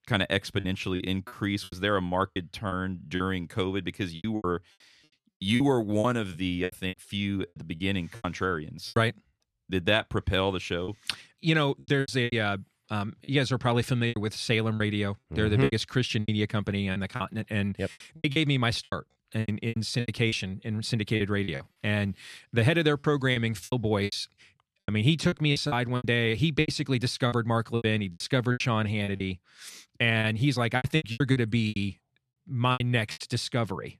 kind of exponentially increase was there a market turn during covid because you were you were one of the i think few at the beginning contrarians right did that propel the show you know there's a uh, um, you guys are probably familiar with salem radio they're mm-hmm. the biggest christian media company on the continent and yep. they gave me my start in, in syndication, in syndicated radio. And the head of their programming, Phil Boyce, I mean, he took me aside one day. He basically discovered Mark Levin, he discovered Sean Hannity, and he's like, I think you're gonna be my next discovery